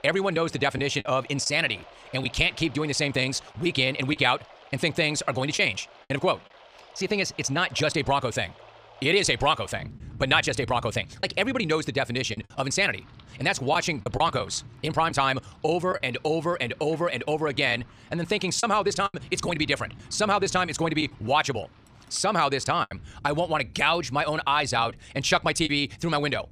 everyone knows the definition of insanity and we can't keep doing the same things week in and week out and think things are going to change end of quote see the thing is it's not just a bronco thing it is a bronco thing but not just a bronco thing like everybody knows the definition of insanity and that's watching the broncos in prime time over and over and over and over again and then thinking, somehow this time it's going to be different. Somehow this time it's going to be watchable. Somehow this time I won't want to gouge my own eyes out and chuck my TV through my window.